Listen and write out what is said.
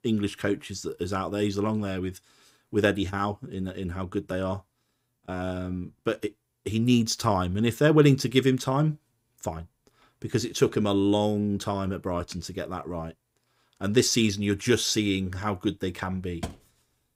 English coaches that is out there. He's along there with with Eddie Howe in in how good they are. um But it, he needs time, and if they're willing to give him time, fine. Because it took him a long time at Brighton to get that right. And this season you're just seeing how good they can be.